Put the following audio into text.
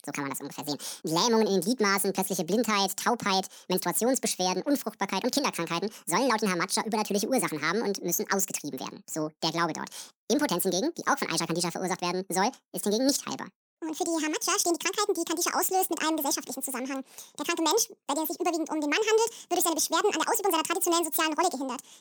So kann man das ungefähr sehen. Lähmungen in den Gliedmaßen, plötzliche Blindheit, Taubheit, Menstruationsbeschwerden, Unfruchtbarkeit und Kinderkrankheiten sollen laut den Hamatscha übernatürliche Ursachen haben und müssen ausgetrieben werden. So der Glaube dort. Impotenz hingegen, die auch von Aisha Kandisha verursacht werden soll, ist hingegen nicht heilbar. Und für die Hamacha stehen die Krankheiten, die Kandisha auslöst, mit einem gesellschaftlichen Zusammenhang. Der kranke Mensch, bei dem es sich überwiegend um den Mann handelt, wird durch seine Beschwerden an der Ausübung seiner traditionellen sozialen Rolle gehindert.